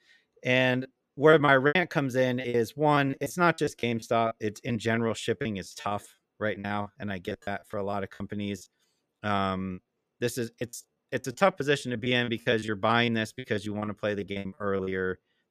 and where my rant comes in is one it's not just gamestop it's in general shipping is tough right now and i get that for a lot of companies um, this is it's it's a tough position to be in because you're buying this because you want to play the game earlier